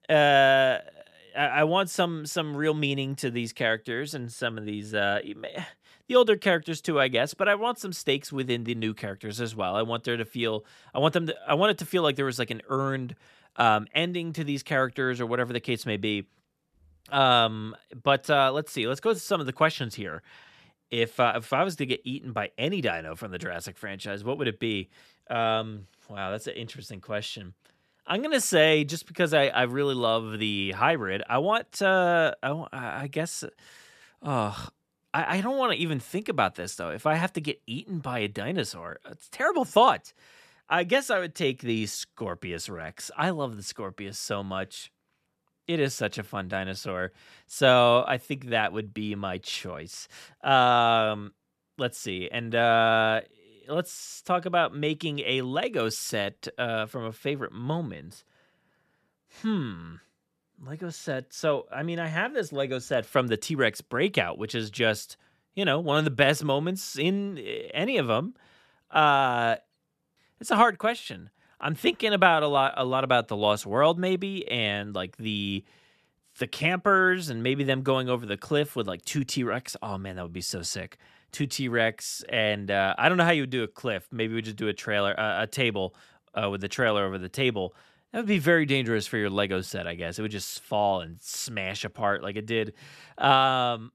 i want some some real meaning to these characters and some of these uh you may- the older characters too i guess but i want some stakes within the new characters as well i want there to feel i want them to. i want it to feel like there was like an earned um, ending to these characters or whatever the case may be um, but uh, let's see let's go to some of the questions here if uh, if i was to get eaten by any dino from the jurassic franchise what would it be um, wow that's an interesting question i'm going to say just because I, I really love the hybrid i want uh i I guess uh oh, I don't want to even think about this, though. If I have to get eaten by a dinosaur, it's a terrible thought. I guess I would take the Scorpius Rex. I love the Scorpius so much. It is such a fun dinosaur. So I think that would be my choice. Um, let's see. And uh, let's talk about making a Lego set uh, from a favorite moment. Hmm. Lego set. So I mean, I have this Lego set from the T Rex Breakout, which is just you know one of the best moments in any of them. Uh, it's a hard question. I'm thinking about a lot, a lot about the Lost World, maybe, and like the the campers and maybe them going over the cliff with like two T Rex. Oh man, that would be so sick. Two T Rex, and uh, I don't know how you would do a cliff. Maybe we just do a trailer, uh, a table uh, with the trailer over the table. That would be very dangerous for your Lego set, I guess. It would just fall and smash apart like it did. Um,